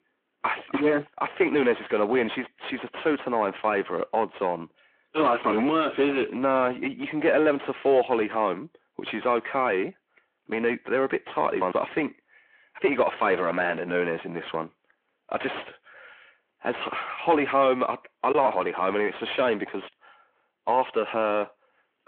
yeah. I, th- I think Nunez is going to win. She's she's a two to nine favorite odds on. Oh, that's even worth it, is it? Nah, you can get 11 to 4 Holly home, which is okay. I mean, they're a bit tight. but I think I think you've got to favour Amanda Nunes in this one. I just, as Holly home, I, I like Holly home, and it's a shame because after her